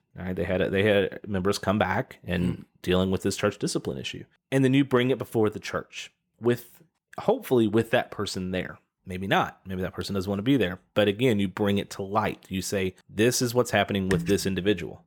Right? They had a, they had members come back and dealing with this church discipline issue, and then you bring it before the church with, hopefully, with that person there. Maybe not. Maybe that person doesn't want to be there. But again, you bring it to light. You say this is what's happening with this individual